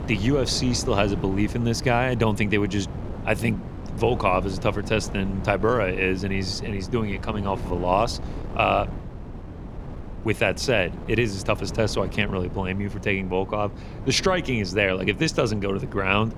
the ufc still has a belief in this guy i don't think they would just I think Volkov is a tougher test than Tibera is and he's and he's doing it coming off of a loss. Uh, with that said, it is his toughest test, so I can't really blame you for taking Volkov. The striking is there. Like if this doesn't go to the ground,